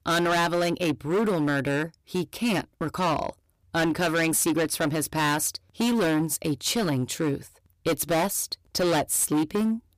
unraveling a brutal murder he can't recall. Uncovering secrets from his past, he learns a chilling truth. It's best to let sleeping